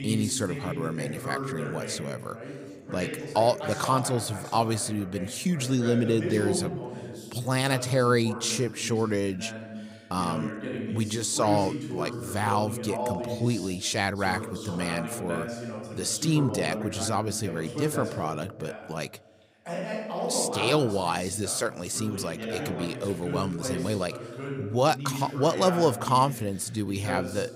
any sort of hardware manufacturing whatsoever, like all the consoles have obviously been hugely limited. There's a planetary chip shortage. Um, we just saw like Valve get completely racked with demand for the Steam Deck, which is obviously a very different product, but like scale wise, this certainly seems like it could be overwhelmed the same way. Like what co- what level of confidence do we have that